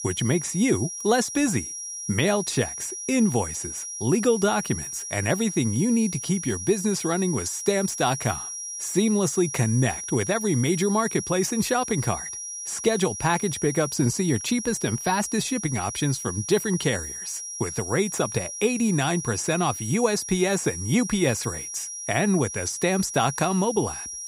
which makes you less busy. Mail checks, invoices, legal documents, and everything you need to keep your business running with Stamps.com. Seamlessly connect with every major marketplace and shopping cart. Schedule package pickups and see your cheapest and fastest shipping options from different carriers. With rates up to 89% off USPS and UPS rates. And with the Stamps.com mobile app,